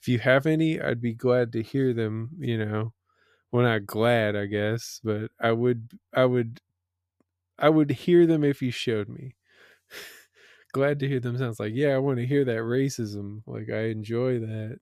you have any, I'd be glad to hear them, you know. Well, not glad, I guess, but I would, I would, I would hear them if you showed me. Glad to hear them sounds like yeah. I want to hear that racism. Like I enjoy that.